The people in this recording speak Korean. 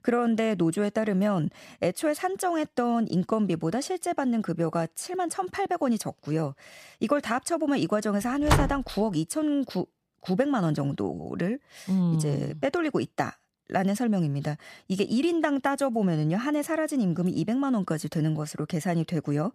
그런데 노조에 따르면 애초에 산정했던 인건비보다 실제 받는 급여가 7만 1,800원이 적고요. 이걸 다 합쳐 보면 이 과정에서 한 회사당 9억 2,000억. 900만 원 정도를 음. 이제 빼돌리고 있다라는 설명입니다. 이게 1인당 따져 보면은요. 한해 사라진 임금이 200만 원까지 되는 것으로 계산이 되고요.